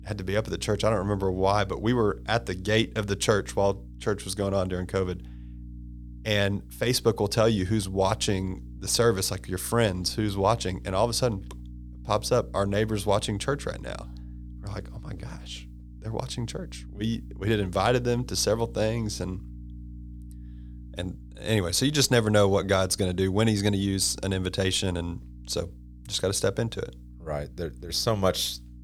had to be up at the church i don't remember why but we were at the gate of the church while church was going on during covid and facebook will tell you who's watching the service like your friends who's watching and all of a sudden it pops up our neighbors watching church right now we're like oh my gosh they're watching church we we had invited them to several things and and anyway so you just never know what god's going to do when he's going to use an invitation and so just got to step into it right there, there's so much